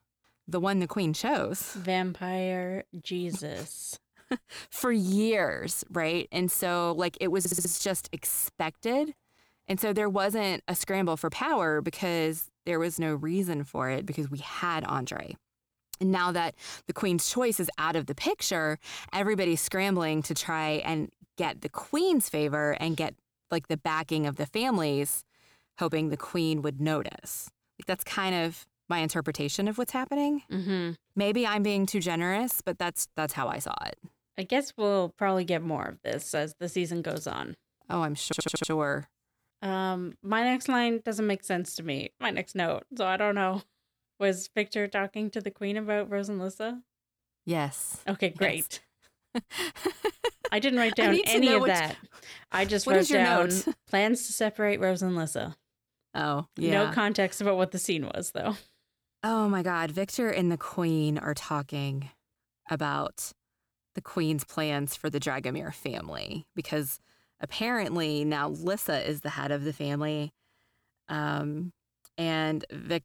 The one the Queen chose. Vampire Jesus for years right and so like it was just expected and so there wasn't a scramble for power because there was no reason for it because we had andre and now that the queen's choice is out of the picture everybody's scrambling to try and get the queen's favor and get like the backing of the families hoping the queen would notice like that's kind of my interpretation of what's happening mm-hmm. maybe i'm being too generous but that's that's how i saw it I guess we'll probably get more of this as the season goes on. Oh, I'm sure. Um, my next line doesn't make sense to me. My next note. So I don't know. Was Victor talking to the Queen about Rose and Lissa? Yes. Okay, great. Yes. I didn't write down any of it. that. I just what wrote down note? plans to separate Rose and Lissa. Oh. Yeah. No context about what the scene was, though. Oh my God. Victor and the Queen are talking about. The Queen's plans for the Dragomir family, because apparently now Lissa is the head of the family, um, and